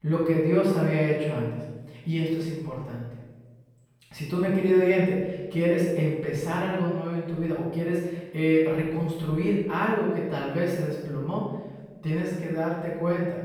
lo que Dios había hecho antes, y esto es importante. Si tú, me querido oyente, quieres empezar algo nuevo en tu vida o quieres eh, reconstruir algo que tal vez se desplomó, tienes que darte cuenta